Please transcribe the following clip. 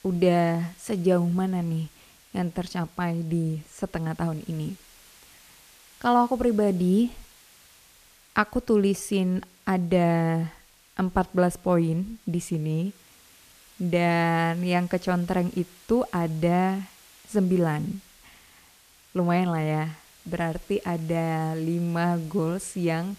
udah sejauh mana nih yang tercapai di setengah tahun ini. Kalau aku pribadi, aku tulisin ada 14 poin di sini dan yang kecontreng itu ada 9. Lumayan lah ya, berarti ada 5 goals yang